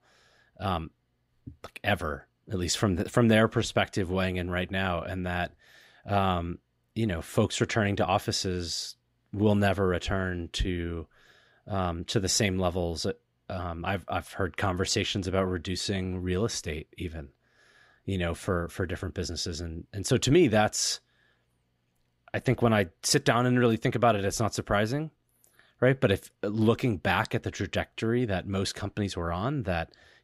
Um ever at least from the, from their perspective weighing in right now, and that um, you know folks returning to offices will never return to um, to the same levels um i've I've heard conversations about reducing real estate even you know for for different businesses and and so to me that's I think when I sit down and really think about it, it's not surprising right but if looking back at the trajectory that most companies were on that